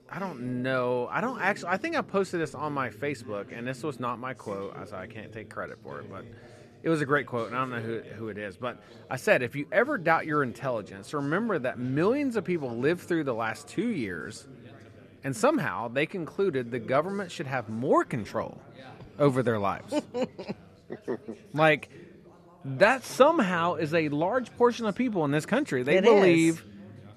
I don't know, I don't actually. I think I posted this on my Facebook, and this was not my quote. I so said I can't take credit for it, but it was a great quote, and I don't know who who it is. But I said, if you ever doubt your intelligence, remember that millions of people lived through the last two years, and somehow they concluded the government should have more control over their lives. like that somehow is a large portion of people in this country. They it believe. Is.